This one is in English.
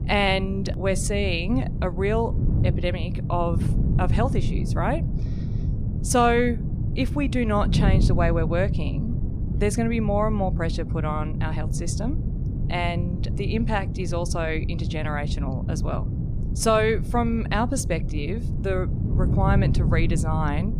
And we're seeing a real epidemic of, of health issues, right? So if we do not change the way we're working, there's going to be more and more pressure put on our health system. And the impact is also intergenerational as well. So, from our perspective, the requirement to redesign